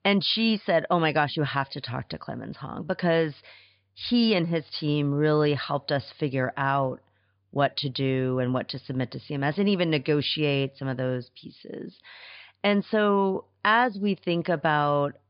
And she said, Oh my gosh, you have to talk to Clemens Hong because he and his team really helped us figure out what to do and what to submit to CMS and even negotiate some of those pieces. And so. As we think about